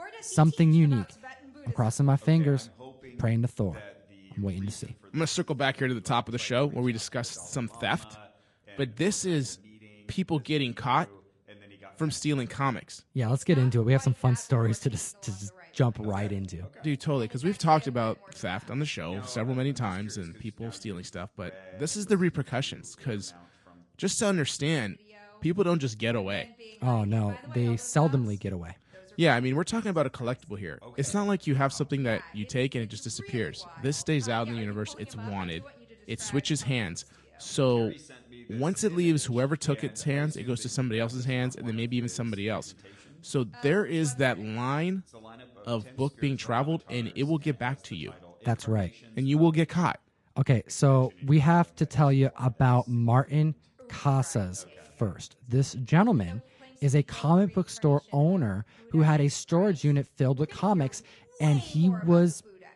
something unique. I'm crossing my fingers, praying to Thor i'm waiting to see i'm gonna circle back here to the top of the show where we discussed some theft but this is people getting caught from stealing comics yeah let's get into it we have some fun stories to just, to just jump right into dude totally because we've talked about theft on the show several many times and people stealing stuff but this is the repercussions because just to understand people don't just get away oh no they seldomly get away yeah i mean we're talking about a collectible here it's not like you have something that you take and it just disappears this stays out in the universe it's wanted it switches hands so once it leaves whoever took its hands it goes to somebody else's hands and then maybe even somebody else so there is that line of book being traveled and it will get back to you that's right and you will get caught okay so we have to tell you about martin casas first this gentleman is a comic book store owner who had a storage unit filled with comics and he was